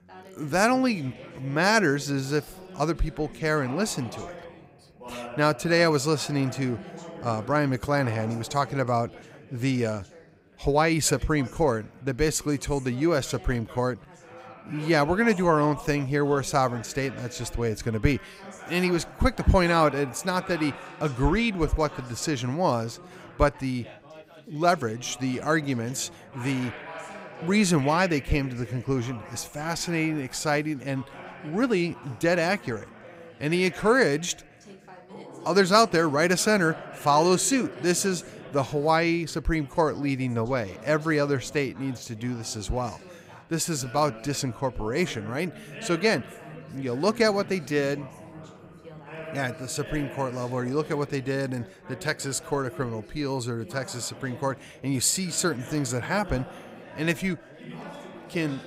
that only matters is if other people care and listen to it now today i was listening to uh, brian mcclanahan he was talking about the uh, hawaii supreme court that basically told the u.s. supreme court yeah we're going to do our own thing here we're a sovereign state and that's just the way it's going to be and he was quick to point out it's not that he agreed with what the decision was but the leverage the arguments the reason why they came to the conclusion is fascinating exciting and really dead accurate and he encouraged others out there right a center follow suit this is the hawaii supreme court leading the way every other state needs to do this as well this is about disincorporation right so again you look at what they did at the Supreme Court level, or you look at what they did in the Texas Court of Criminal Appeals or the Texas Supreme Court, and you see certain things that happen. And if you can